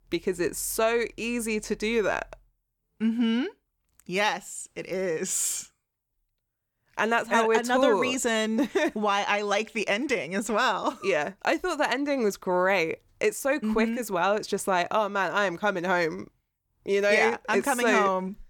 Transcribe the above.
Because it's so easy to do that. Mm-hmm. Yes, it is. And that's, that's how it's another taught. reason why I like the ending as well. Yeah. I thought the ending was great. It's so quick mm-hmm. as well. It's just like, oh man, I am coming home. You know? Yeah, it's I'm coming so, home.